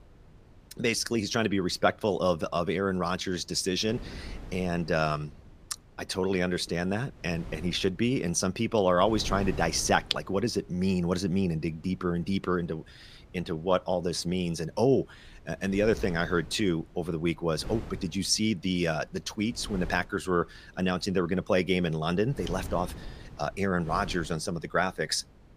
basically he's trying to be respectful of of Aaron Rodgers' decision, and um, I totally understand that, and and he should be. And some people are always trying to dissect, like, what does it mean? What does it mean? And dig deeper and deeper into. Into what all this means, and oh, and the other thing I heard too over the week was oh, but did you see the uh, the tweets when the Packers were announcing they were going to play a game in London? They left off uh, Aaron Rodgers on some of the graphics,